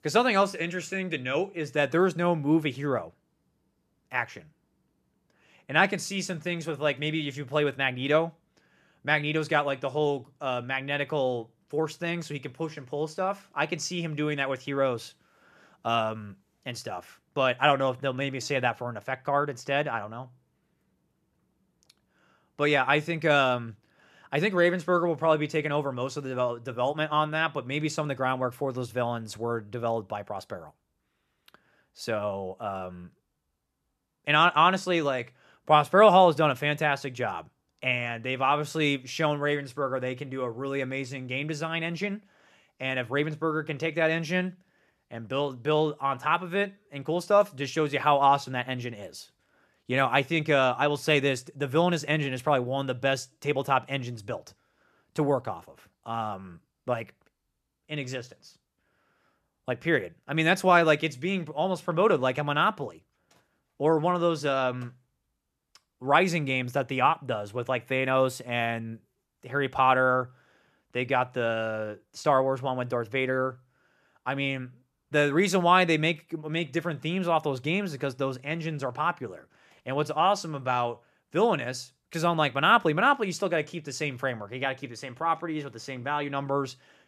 um, something else interesting to note is that there is no move a hero action. And I can see some things with, like, maybe if you play with Magneto, Magneto's got, like, the whole uh, magnetical force thing, so he can push and pull stuff. I can see him doing that with heroes. Um, and stuff but i don't know if they'll maybe say that for an effect card instead i don't know but yeah i think um, i think ravensburger will probably be taking over most of the develop- development on that but maybe some of the groundwork for those villains were developed by prospero so um and on- honestly like prospero hall has done a fantastic job and they've obviously shown ravensburger they can do a really amazing game design engine and if ravensburger can take that engine and build build on top of it and cool stuff just shows you how awesome that engine is you know i think uh, i will say this the villainous engine is probably one of the best tabletop engines built to work off of um like in existence like period i mean that's why like it's being almost promoted like a monopoly or one of those um rising games that the op does with like thanos and harry potter they got the star wars one with darth vader i mean the reason why they make make different themes off those games is because those engines are popular. And what's awesome about Villainous, because unlike Monopoly, Monopoly you still got to keep the same framework. You got to keep the same properties with the same value numbers,